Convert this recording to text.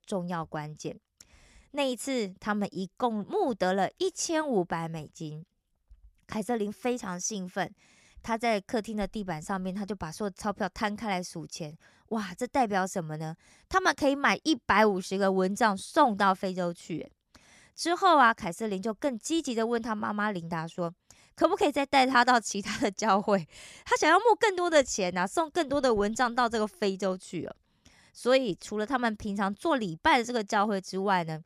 重要关键。那一次，他们一共募得了一千五百美金。凯瑟琳非常兴奋，她在客厅的地板上面，她就把所有的钞票摊开来数钱。哇，这代表什么呢？他们可以买一百五十个蚊帐送到非洲去。之后啊，凯瑟琳就更积极的问他妈妈琳达说：“可不可以再带他到其他的教会？他想要募更多的钱啊，送更多的蚊帐到这个非洲去所以，除了他们平常做礼拜的这个教会之外呢